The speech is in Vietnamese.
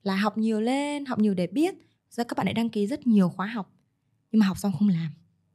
là học nhiều lên học nhiều để biết Rồi các bạn lại đăng ký rất nhiều khóa học nhưng mà học xong không làm